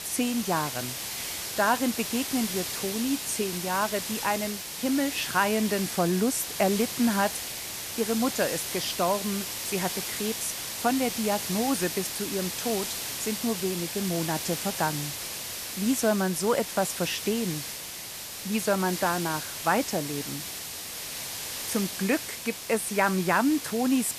zehn Jahren. Darin begegnen wir Toni, zehn Jahre, die einen himmelschreienden Verlust erlitten hat, Ihre Mutter ist gestorben, sie hatte Krebs. Von der Diagnose bis zu ihrem Tod sind nur wenige Monate vergangen. Wie soll man so etwas verstehen? Wie soll man danach weiterleben? Zum Glück gibt es Yam Yam, Tonis